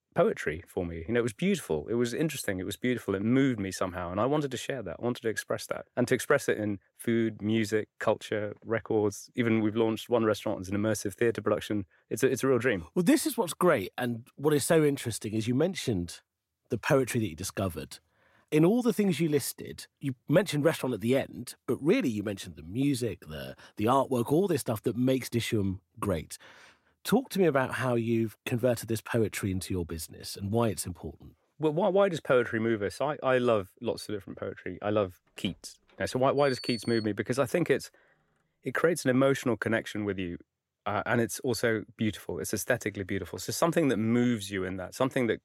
poetry for me you know it was beautiful it was interesting it was beautiful it moved me somehow and i wanted to share that i wanted to express that and to express it in food music culture records even we've launched one restaurant as an immersive theatre production it's a, it's a real dream well this is what's great and what is so interesting is you mentioned the poetry that you discovered in all the things you listed you mentioned restaurant at the end but really you mentioned the music the, the artwork all this stuff that makes dishoom great Talk to me about how you've converted this poetry into your business and why it's important. Well, why, why does poetry move us? I, I love lots of different poetry. I love Keats. Yeah, so why why does Keats move me? Because I think it's it creates an emotional connection with you, uh, and it's also beautiful. It's aesthetically beautiful. So something that moves you in that, something that